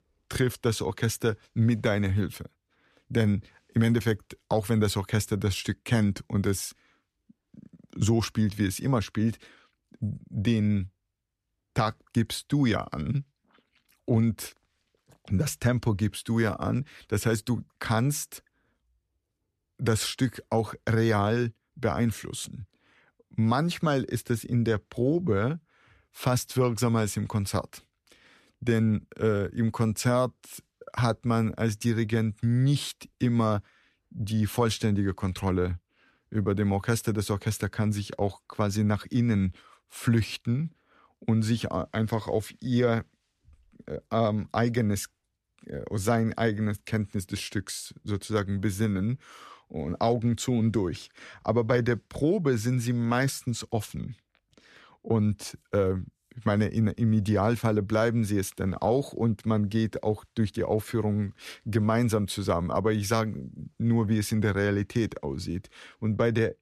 trifft das Orchester mit deiner Hilfe. Denn im Endeffekt, auch wenn das Orchester das Stück kennt und es so spielt, wie es immer spielt, den Takt gibst du ja an und das Tempo gibst du ja an. Das heißt, du kannst das Stück auch real beeinflussen. Manchmal ist es in der Probe fast wirksamer als im Konzert. Denn äh, im Konzert hat man als Dirigent nicht immer die vollständige Kontrolle über dem Orchester. Das Orchester kann sich auch quasi nach innen flüchten und sich einfach auf ihr äh, eigenes sein eigenes Kenntnis des Stücks sozusagen besinnen und Augen zu und durch. Aber bei der Probe sind sie meistens offen und äh, ich meine in, im Idealfalle bleiben sie es dann auch und man geht auch durch die Aufführung gemeinsam zusammen. Aber ich sage nur, wie es in der Realität aussieht. Und bei der